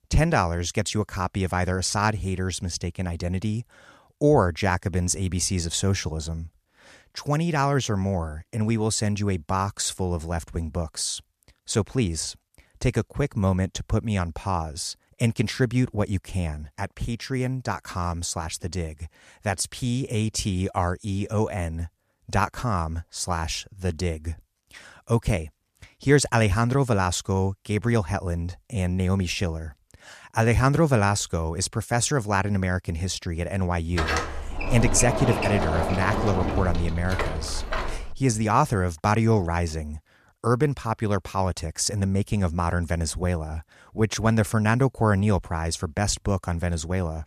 $10 gets you a copy of either Assad Hater's Mistaken Identity or Jacobin's ABCs of Socialism. $20 or more, and we will send you a box full of left wing books. So please take a quick moment to put me on pause and contribute what you can at patreon.com slash the dig. That's P-A-T-R-E-O-N dot com slash the dig. Okay, here's Alejandro Velasco, Gabriel Hetland, and Naomi Schiller. Alejandro Velasco is professor of Latin American history at NYU and executive editor of NACLA Report on the Americas. He is the author of Barrio Rising, Urban Popular Politics in the Making of Modern Venezuela, which won the Fernando Coronel Prize for Best Book on Venezuela